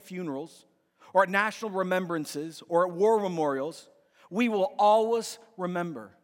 funerals or at national remembrances or at war memorials, we will always remember.